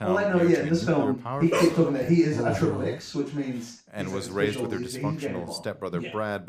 All I know, yeah, in this film, he keeps talking that he is a triple X, which means he's like a special. He's he's a James Bond. Yeah.